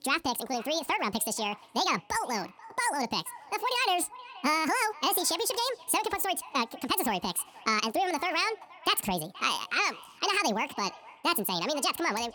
draft picks, including three third round picks this year. They got a boatload. A boatload of picks. And the 49ers. Uh, hello. NSC championship game? Seven compensatory, t- uh, c- compensatory picks. Uh, and three of them in the third round. That's crazy. I, I I don't I know how they work, but that's insane. I mean the Jets, come on. they